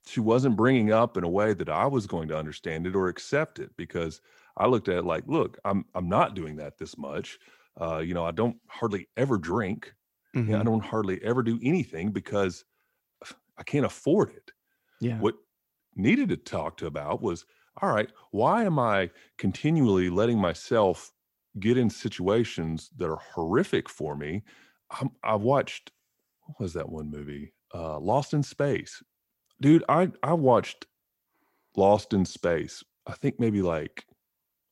she wasn't bringing up in a way that I was going to understand it or accept it because I looked at it like look i'm I'm not doing that this much uh you know, I don't hardly ever drink yeah mm-hmm. I don't hardly ever do anything because I can't afford it yeah what needed to talk to about was all right, why am I continually letting myself get in situations that are horrific for me? I'm, I've watched, what was that one movie? Uh, Lost in Space. Dude, I, I watched Lost in Space, I think maybe like